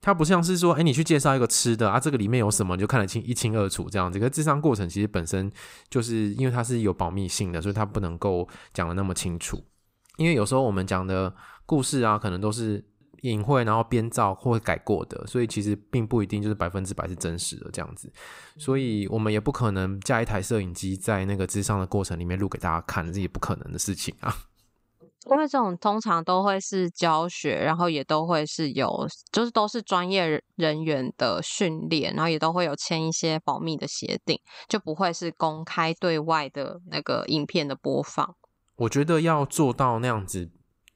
它不像是说，诶你去介绍一个吃的啊，这个里面有什么你就看得清一清二楚这样子。个智商过程其实本身就是因为它是有保密性的，所以它不能够讲的那么清楚。因为有时候我们讲的故事啊，可能都是。隐晦，然后编造或改过的，所以其实并不一定就是百分之百是真实的这样子，所以我们也不可能架一台摄影机在那个之上的过程里面录给大家看，这也不可能的事情啊。因为这种通常都会是教学，然后也都会是有，就是都是专业人员的训练，然后也都会有签一些保密的协定，就不会是公开对外的那个影片的播放。我觉得要做到那样子。